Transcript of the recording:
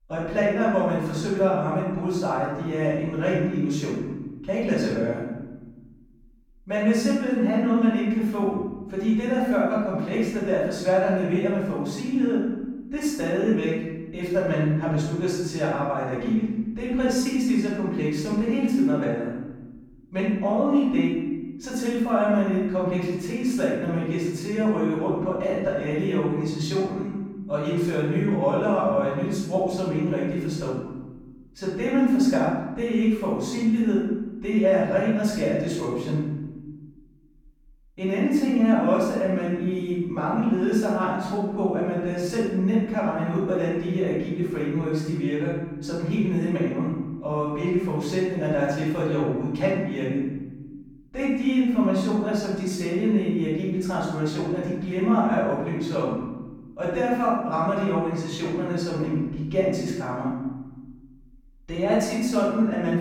Og at planer, hvor man forsøger at ramme et bullseye, de er en ren illusion. Kan ikke lade sig gøre. Man vil simpelthen have noget, man ikke kan få, fordi det, der før var komplekst og derfor svært at levere med forudsigelighed, det er stadigvæk, efter man har besluttet sig til at arbejde agilt, det er præcis lige så komplekst, som det hele tiden har været. Men oven i det, så tilføjer man et kompleksitetslag, når man giver sig til at rykke rundt på alt og alle i organisationen, og indføre nye roller og et nyt sprog, som ingen rigtig forstår. Så det, man får skabt, det er ikke forudsigelighed, det er ren og skær disruption. En anden ting er også, at man i mange ledelser har en tro på, at man da selv nemt kan regne ud, hvordan de her agile frameworks de virker, sådan helt nede i maven, og hvilke forudsætninger der er til for, at de overhovedet kan virke. Det er de informationer, som de sælgende i agile transformationer, de glemmer at oplyse om, og derfor rammer de organisationerne som en gigantisk hammer. Det er tit sådan, at man